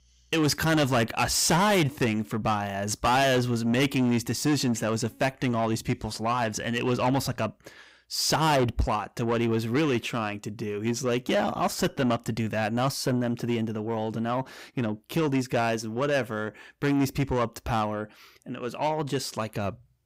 it was kind of like a side thing for Baez. Baez was making these decisions that was affecting all these people's lives. And it was almost like a side plot to what he was really trying to do. He's like, Yeah, I'll set them up to do that. And I'll send them to the end of the world. And I'll, you know, kill these guys and whatever, bring these people up to power. And it was all just like